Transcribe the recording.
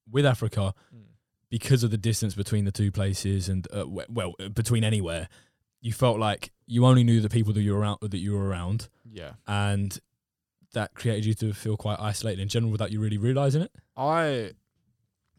with africa mm. because of the distance between the two places and uh, well between anywhere you felt like you only knew the people that you were around that you were around yeah and that created you to feel quite isolated in general without you really realizing it i